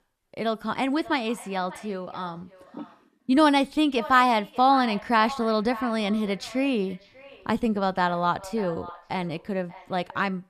it'll come and with my acl too um you know, and I think if I had fallen and crashed a little differently and hit a tree, I think about that a lot too. And it could have like I'm